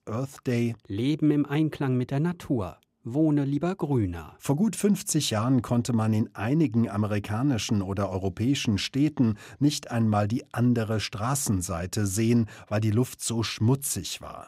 Earth Day: Leben im Einklang mit der Natur. Wohne lieber grüner. Vor gut 50 Jahren konnte man in einigen amerikanischen oder europäischen Städten nicht einmal die andere Straßenseite sehen, weil die Luft so schmutzig war.